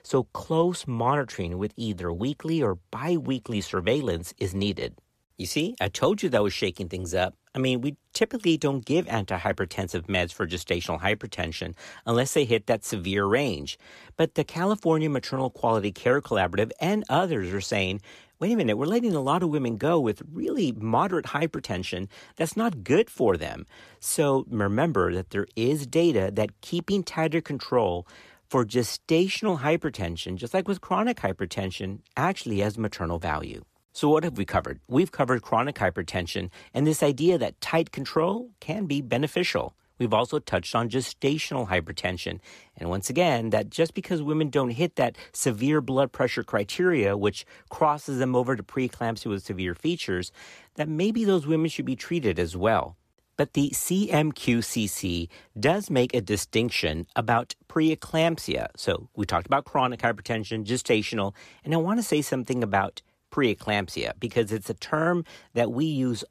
so close monitoring with either weekly or biweekly surveillance is needed. You see, I told you that I was shaking things up. I mean, we typically don't give antihypertensive meds for gestational hypertension unless they hit that severe range. But the California Maternal Quality Care Collaborative and others are saying, wait a minute, we're letting a lot of women go with really moderate hypertension. That's not good for them. So remember that there is data that keeping tighter control for gestational hypertension, just like with chronic hypertension, actually has maternal value. So, what have we covered? We've covered chronic hypertension and this idea that tight control can be beneficial. We've also touched on gestational hypertension. And once again, that just because women don't hit that severe blood pressure criteria, which crosses them over to preeclampsia with severe features, that maybe those women should be treated as well. But the CMQCC does make a distinction about preeclampsia. So, we talked about chronic hypertension, gestational, and I want to say something about. Preeclampsia, because it's a term that we use